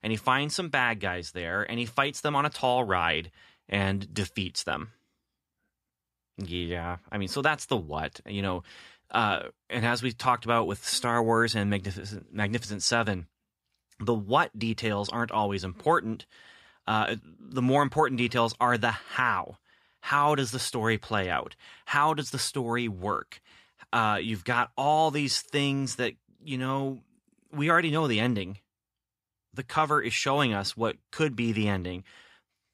And he finds some bad guys there and he fights them on a tall ride and defeats them. Yeah. I mean, so that's the what, you know. Uh, and as we talked about with Star Wars and Magnificent, Magnificent Seven, the what details aren't always important. Uh, the more important details are the how. How does the story play out? How does the story work? Uh, you've got all these things that, you know, we already know the ending. The cover is showing us what could be the ending.